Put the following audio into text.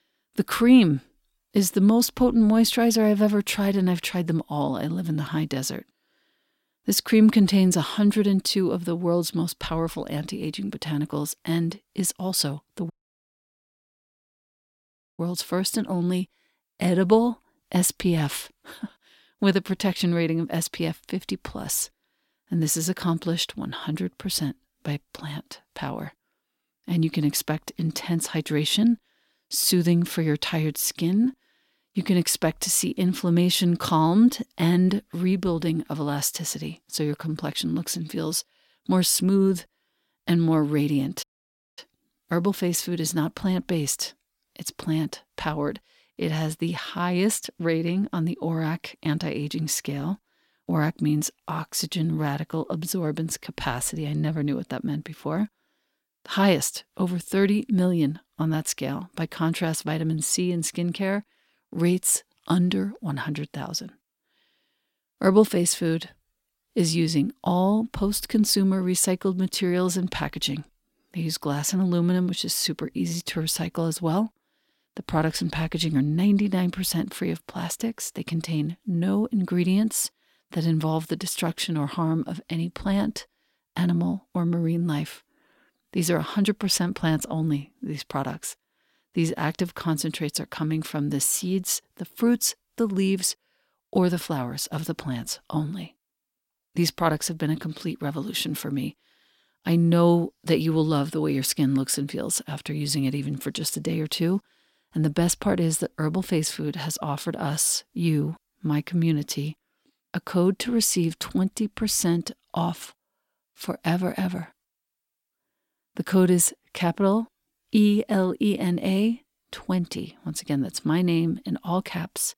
The cream is the most potent moisturizer I've ever tried, and I've tried them all. I live in the high desert. This cream contains 102 of the world's most powerful anti aging botanicals and is also the world's first and only edible SPF with a protection rating of SPF 50. Plus. And this is accomplished 100% by plant power. And you can expect intense hydration, soothing for your tired skin. You can expect to see inflammation calmed and rebuilding of elasticity so your complexion looks and feels. More smooth, and more radiant. Herbal face food is not plant based; it's plant powered. It has the highest rating on the ORAC anti-aging scale. ORAC means oxygen radical absorbance capacity. I never knew what that meant before. Highest over thirty million on that scale. By contrast, vitamin C in skincare rates under one hundred thousand. Herbal face food. Is using all post consumer recycled materials and packaging. They use glass and aluminum, which is super easy to recycle as well. The products and packaging are 99% free of plastics. They contain no ingredients that involve the destruction or harm of any plant, animal, or marine life. These are 100% plants only, these products. These active concentrates are coming from the seeds, the fruits, the leaves, or the flowers of the plants only. These products have been a complete revolution for me. I know that you will love the way your skin looks and feels after using it, even for just a day or two. And the best part is that Herbal Face Food has offered us, you, my community, a code to receive 20% off forever, ever. The code is capital E L E N A 20. Once again, that's my name in all caps,